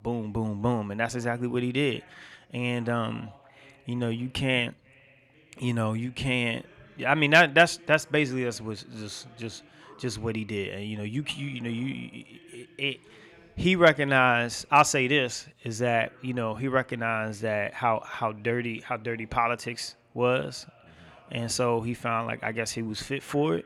boom boom boom and that's exactly what he did and um you know you can't you know you can't yeah, I mean that, that's that's basically was just just just what he did and you know you you, you, know, you it, it, he recognized I'll say this is that you know he recognized that how how dirty how dirty politics was and so he found like I guess he was fit for it